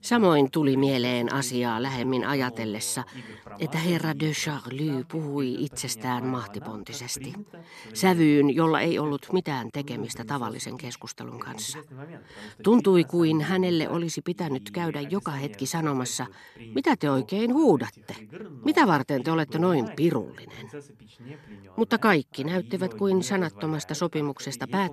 Samoin tuli mieleen asiaa lähemmin ajatellessa, että herra de Charly puhui itsestään mahtipontisesti. Sävyyn, jolla ei ollut mitään tekemistä tavallisen keskustelun kanssa. Tuntui kuin hänelle olisi pitänyt käydä joka hetki sanomassa, mitä te oikein huudatte, mitä varten te olette noin pirullinen. Mutta kaikki näyttivät kuin sanattomasta sopimuksesta